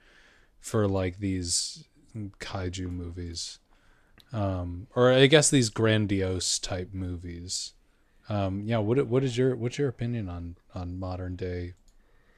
For like these kaiju movies, um, or I guess these grandiose type movies, um, yeah. What what is your what's your opinion on on modern day